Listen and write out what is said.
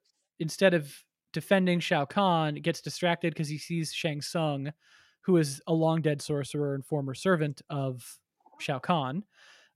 instead of defending Shao Kahn, gets distracted because he sees Shang Tsung, who is a long dead sorcerer and former servant of Shao Kahn.